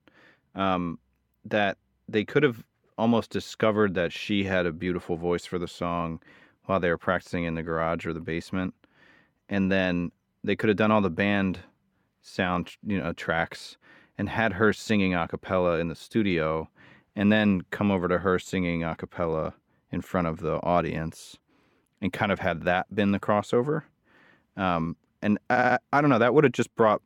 Um, that they could have almost discovered that she had a beautiful voice for the song while they were practicing in the garage or the basement. And then they could have done all the band sound, you know, tracks and had her singing a cappella in the studio and then come over to her singing a cappella in front of the audience and kind of had that been the crossover um, and I, I don't know that would have just brought